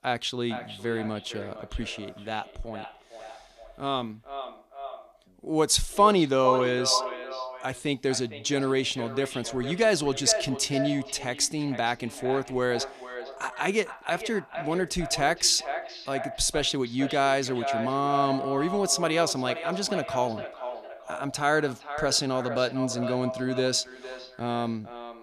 actually very much uh, appreciate that point. Um, what's funny though is I think there's a generational difference where you guys will just continue texting back and forth, whereas I get after one or two texts like especially with you guys or with your mom or even with somebody else, I'm like, I'm just going to call them. I'm tired of pressing all the buttons and going through this. Um,